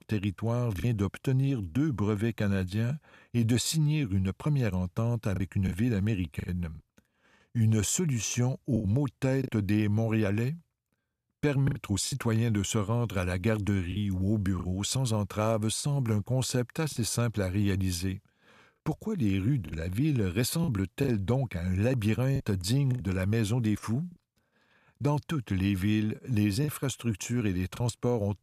territoire, vient d'obtenir deux brevets canadiens et de signer une première entente avec une ville américaine. Une solution au mot-tête des Montréalais Permettre aux citoyens de se rendre à la garderie ou au bureau sans entrave semble un concept assez simple à réaliser. Pourquoi les rues de la ville ressemblent-elles donc à un labyrinthe digne de la Maison des Fous dans toutes les villes, les infrastructures et les transports ont